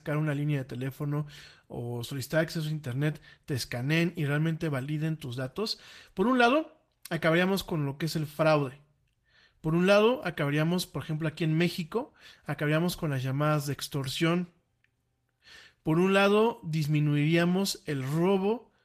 una línea de teléfono o solicitar acceso a Internet, te escaneen y realmente validen tus datos. Por un lado, acabaríamos con lo que es el fraude. Por un lado acabaríamos, por ejemplo, aquí en México, acabaríamos con las llamadas de extorsión. Por un lado disminuiríamos el robo